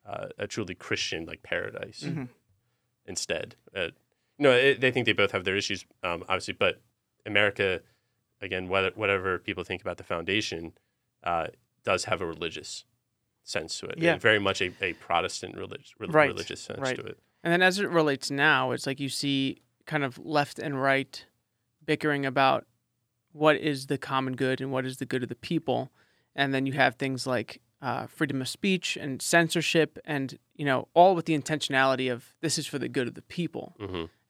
a truly Christian like paradise mm-hmm. instead. Uh, no, know they think they both have their issues, um, obviously, but America again, whether whatever people think about the foundation. Uh, does have a religious sense to it, yeah. Very much a, a Protestant religious re- right. religious sense right. to it. And then, as it relates now, it's like you see kind of left and right bickering about what is the common good and what is the good of the people. And then you have things like uh, freedom of speech and censorship, and you know all with the intentionality of this is for the good of the people.